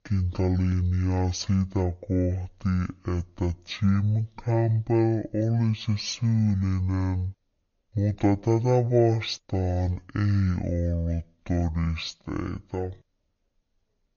sitä kohti, että Jim Campbell olisi syyllinen, mutta tätä vastaan ei ollut todisteita.